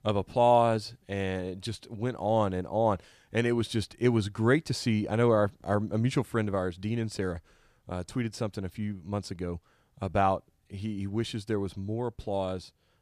of applause and it just went on and on and it was just it was great to see i know our, our a mutual friend of ours dean and sarah uh, tweeted something a few months ago about he, he wishes there was more applause